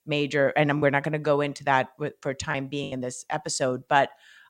major and we're not going to go into that with, for time being in this episode but